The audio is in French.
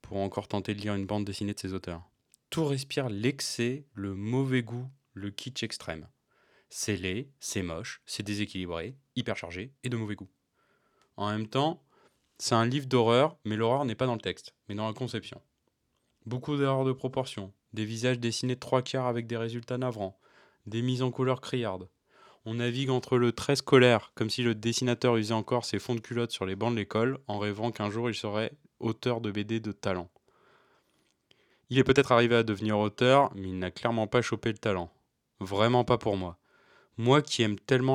pour encore tenter de lire une bande dessinée de ces auteurs. Tout respire l'excès, le mauvais goût, le kitsch extrême. C'est laid, c'est moche, c'est déséquilibré, hyper chargé et de mauvais goût. En même temps, c'est un livre d'horreur, mais l'horreur n'est pas dans le texte, mais dans la conception. Beaucoup d'erreurs de proportion, des visages dessinés de trois quarts avec des résultats navrants, des mises en couleur criardes. On navigue entre le très scolaire, comme si le dessinateur usait encore ses fonds de culotte sur les bancs de l'école, en rêvant qu'un jour il serait auteur de BD de talent. Il est peut-être arrivé à devenir auteur, mais il n'a clairement pas chopé le talent. Vraiment pas pour moi. Moi qui aime